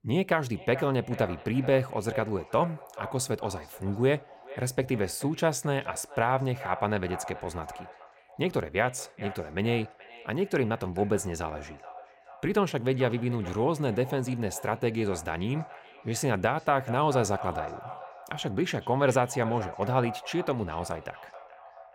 Nie každý pekelne putavý príbeh odzrkadluje to, ako svet ozaj funguje, respektíve súčasné a správne chápané vedecké poznatky. Niektoré viac, niektoré menej a niektorým na tom vôbec nezáleží. Pritom však vedia vyvinúť rôzne defenzívne stratégie so zdaním, že si na dátach naozaj zakladajú. Avšak bližšia konverzácia môže odhaliť, či je tomu naozaj tak.